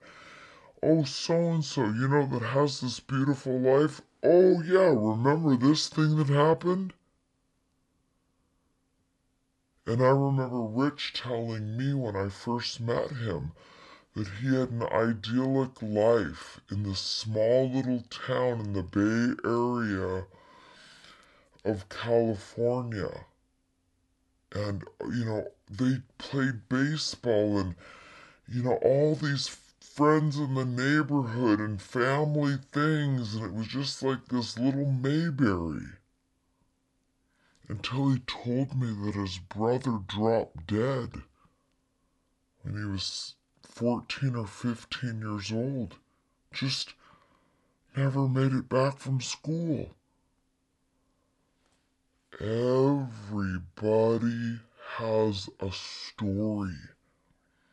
Oh, so and so, you know, that has this beautiful life. Oh, yeah, remember this thing that happened? And I remember Rich telling me when I first met him that he had an idyllic life in this small little town in the Bay Area of California. And, you know, they played baseball and, you know, all these friends in the neighborhood and family things. And it was just like this little Mayberry until he told me that his brother dropped dead. When he was 14 or 15 years old, just never made it back from school. Everybody has a story